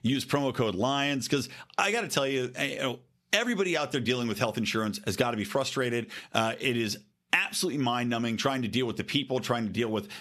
use promo code lions because i got to tell you everybody out there dealing with health insurance has got to be frustrated uh, it is Absolutely mind numbing trying to deal with the people, trying to deal with